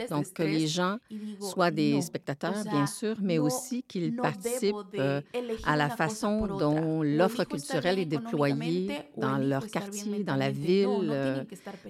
Donc que les gens soit des spectateurs, bien sûr, mais aussi qu'ils participent à la façon dont l'offre culturelle est déployée dans leur quartier, dans la ville,